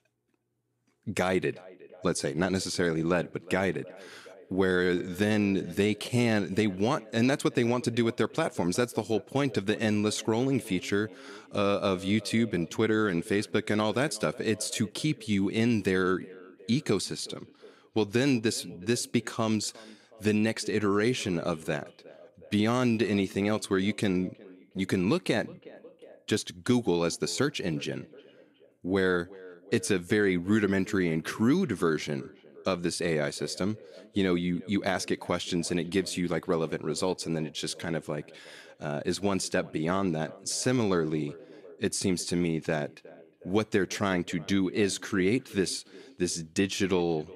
guided, let's say, not necessarily led but guided where then they can they want and that's what they want to do with their platforms that's the whole point of the endless scrolling feature uh, of YouTube and Twitter and Facebook and all that stuff it's to keep you in their ecosystem well then this this becomes the next iteration of that beyond anything else where you can you can look at just Google as the search engine where it's a very rudimentary and crude version of this AI system. You know, you you ask it questions and it gives you like relevant results and then it's just kind of like uh, is one step beyond that. Similarly, it seems to me that what they're trying to do is create this this digital